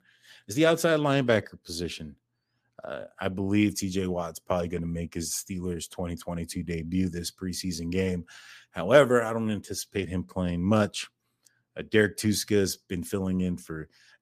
As the outside linebacker position, uh, I believe T.J. Watt's probably going to make his Steelers 2022 debut this preseason game. However, I don't anticipate him playing much. Uh, Derek Tuska has been filling in for